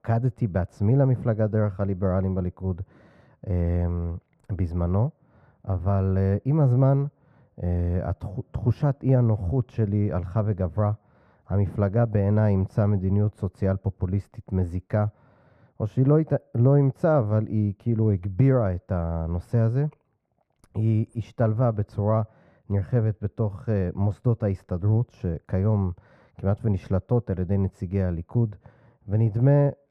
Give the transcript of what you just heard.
בעצמי למפלגה דרך הליברלים בליכוד. בזמנו, אבל uh, עם הזמן, uh, תחושת אי הנוחות שלי הלכה וגברה. המפלגה בעיניי אימצה מדיניות סוציאל פופוליסטית מזיקה, או שהיא לא אימצה, לא אבל היא כאילו הגבירה את הנושא הזה. היא השתלבה בצורה נרחבת בתוך uh, מוסדות ההסתדרות, שכיום כמעט ונשלטות על ידי נציגי הליכוד, ונדמה,